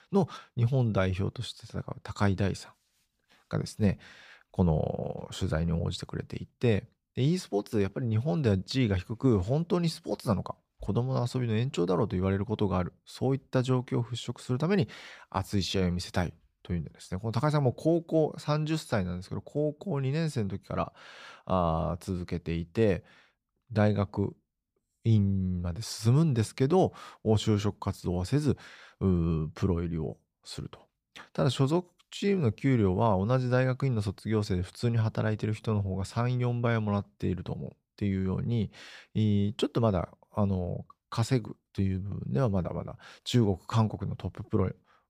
の日本代表として戦う高井大さんがですね、この取材に応じてくれていて、e スポーツ、やっぱり日本では G が低く、本当にスポーツなのか。子供の遊びの延長だろうと言われることがある。そういった状況を払拭するために熱い試合を見せたいというんですね。この高井さんはも高校30歳なんですけど、高校2年生の時からあ続けていて、大学院まで進むんですけど、お就職活動はせず、プロ入りをすると。ただ所属チームの給料は同じ大学院の卒業生で普通に働いている人の方が3、4倍をもらっていると思うっていうように、えー、ちょっとまだあの稼ぐという部分ではまだまだ中国韓国のトッププロ